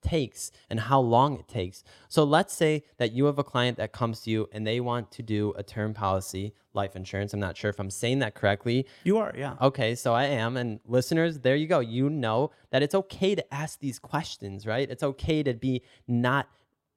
takes and how long it takes. So let's say that you have a client that comes to you and they want to do a term policy, life insurance. I'm not sure if I'm saying that correctly. You are, yeah. Okay, so I am and listeners, there you go. You know that it's okay to ask these questions, right? It's okay to be not